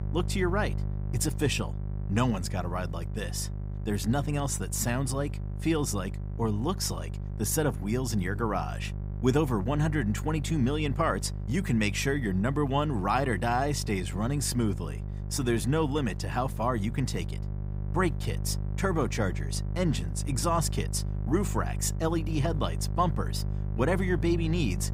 look to your right. It's official. No one's got a ride like this. There's nothing else that sounds like, feels like, or looks like the set of wheels in your garage. With over 122 million parts, you can make sure your number one ride or die stays running smoothly, so there's no limit to how far you can take it. Brake kits, turbochargers, engines, exhaust kits, roof racks, LED headlights, bumpers, whatever your baby needs,